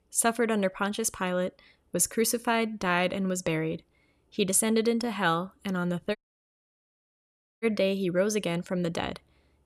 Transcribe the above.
suffered under Pontius Pilate, was crucified, died, and was buried. He descended into hell, and on the third day he rose again from the dead.